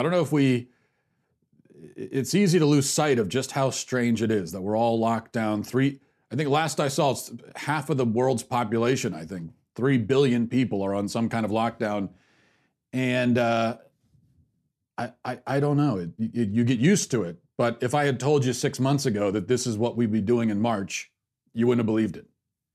I don't know if we. It's easy to lose sight of just how strange it is that we're all locked down three. I think last I saw, it's half of the world's population—I think three billion people—are on some kind of lockdown, and I—I uh, I, I don't know. It, it, you get used to it, but if I had told you six months ago that this is what we'd be doing in March, you wouldn't have believed it.